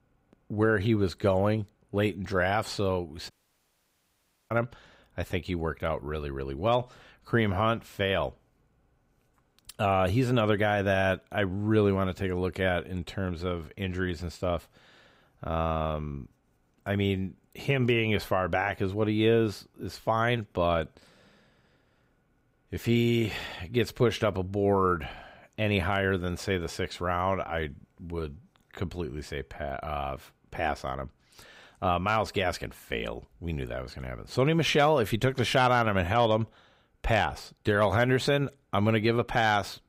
where he was going late in draft. So we said, on him. I think he worked out really, really well. Cream Hunt, fail. Uh, he's another guy that I really want to take a look at in terms of injuries and stuff. Um, I mean, him being as far back as what he is is fine, but if he gets pushed up a board any higher than, say, the sixth round, I would completely say pa- uh, pass on him. Uh, Miles Gaskin, fail. We knew that was going to happen. Sony Michelle, if you took the shot on him and held him, pass. Daryl Henderson, I'm going to give a pass